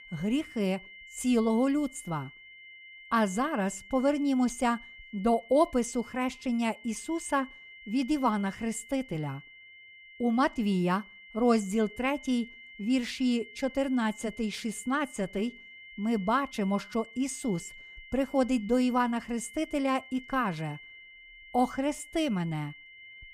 гріхи. Цілого людства. А зараз повернімося до опису хрещення Ісуса від Івана Хрестителя, у Матвія, розділ 3, вірші 14, 16, ми бачимо, що Ісус приходить до Івана Хрестителя і каже: Охрести мене!